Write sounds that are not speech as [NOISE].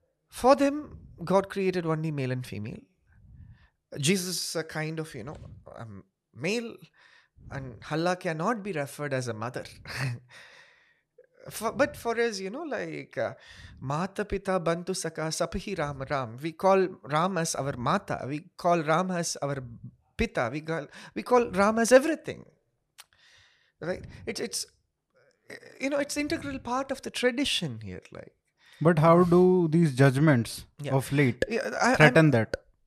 for them, God created only male and female. Jesus is a kind of, you know, um, male and Hala cannot be referred as a mother. [LAUGHS] For, but for us you know like Pitta bantu saka sapahi ram ram we call Ramas our mata we call ram as our pita we call, call Ramas everything right it's it's you know it's integral part of the tradition here like but how do these judgments yeah. of late yeah, I, threaten I'm, that